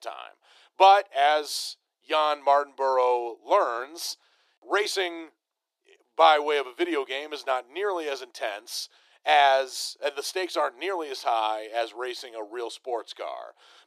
But as Jan Martinborough learns, racing by way of a video game is not nearly as intense. As and the stakes aren't nearly as high as racing a real sports car.